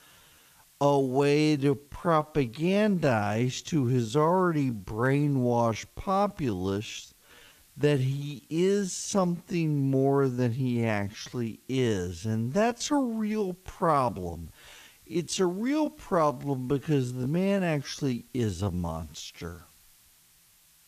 a way to propagandize to his already brainwashed populace that he is something more than he actually is. And that's a real problem. It's a real problem because the man actually is a monster